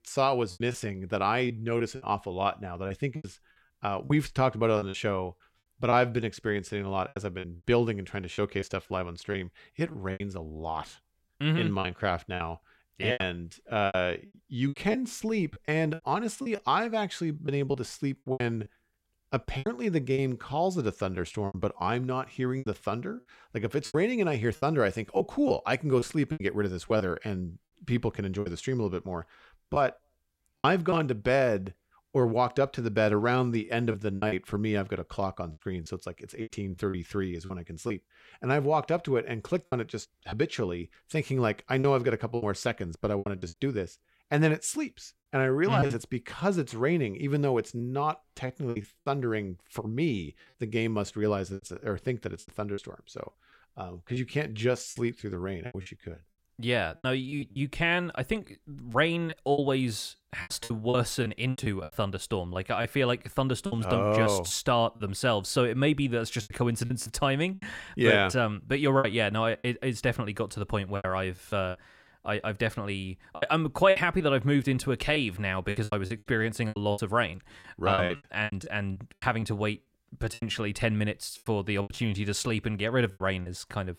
saw was missing that I notice an awful lot now that I think is uh, we've talked about it on the show. But I've been experiencing a lot as I've been building and trying to showcase stuff live on stream. It rains a lot mm-hmm. in Minecraft now. Yeah. And uh, you can sleep. And honestly, I've actually been able to sleep when apparently the game calls it a thunderstorm, but I'm not hearing the thunder. Like if it's raining and I hear thunder, I think, oh, cool, I can go sleep and get rid of this weather and people can enjoy the stream a little bit more. But I've gone to bed. Or walked up to the bed around the end of the night. For me, I've got a clock on screen. So it's like it's 1833 is when I can sleep. And I've walked up to it and clicked on it just habitually, thinking like, I know I've got a couple more seconds, but I want to just do this. And then it sleeps. And I realize mm-hmm. it's because it's raining, even though it's not technically thundering for me, the game must realize that it's a, or think that it's a thunderstorm. So, because um, you can't just sleep through the rain. I wish you could. Yeah. No. You. You can. I think rain always has to worsen into a thunderstorm. Like I feel like thunderstorms don't oh. just start themselves. So it may be that's just a coincidence of timing. Yeah. But, um. But you're right. Yeah. No. It, it's definitely got to the point where I've. Uh, I, I've definitely. I, I'm quite happy that I've moved into a cave now because I was experiencing a lot of rain. Right. Um, and and having to wait. Potentially ten minutes for the opportunity to sleep and get rid of the rain is kind of